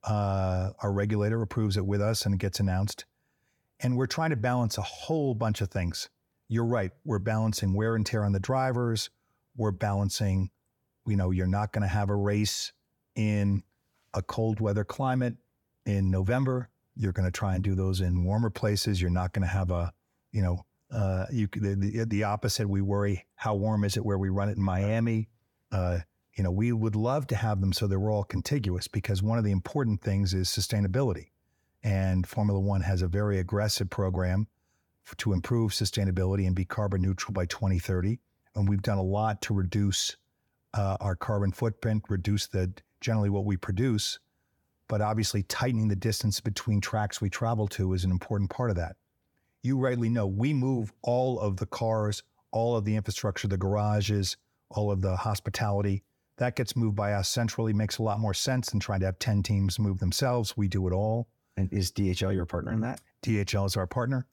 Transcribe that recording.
uh, our regulator, approves it with us and it gets announced. And we're trying to balance a whole bunch of things. You're right. We're balancing wear and tear on the drivers. We're balancing, you know, you're not going to have a race in a cold weather climate in November. You're going to try and do those in warmer places. You're not going to have a, you know, uh, you, the, the, the opposite. We worry how warm is it where we run it in Miami? Uh, you know, we would love to have them so they're all contiguous because one of the important things is sustainability. And Formula One has a very aggressive program to improve sustainability and be carbon neutral by 2030 and we've done a lot to reduce uh, our carbon footprint reduce the generally what we produce but obviously tightening the distance between tracks we travel to is an important part of that you rightly know we move all of the cars all of the infrastructure the garages all of the hospitality that gets moved by us centrally makes a lot more sense than trying to have 10 teams move themselves we do it all and is dhl your partner in that dhl is our partner